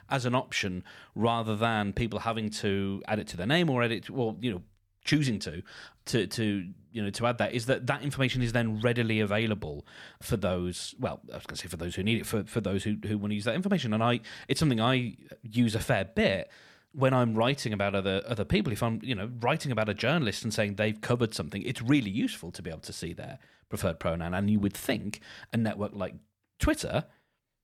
as an option rather than people having to add it to their name or edit well, you know. Choosing to, to to you know to add that is that that information is then readily available for those well I was going to say for those who need it for for those who who want to use that information and I it's something I use a fair bit when I'm writing about other other people if I'm you know writing about a journalist and saying they've covered something it's really useful to be able to see their preferred pronoun and you would think a network like Twitter